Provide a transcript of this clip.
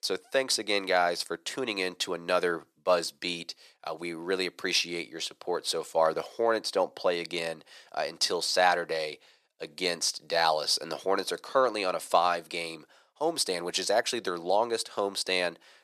So, thanks again, guys, for tuning in to another Buzz Beat. Uh, we really appreciate your support so far. The Hornets don't play again uh, until Saturday against Dallas. And the Hornets are currently on a five game homestand, which is actually their longest homestand.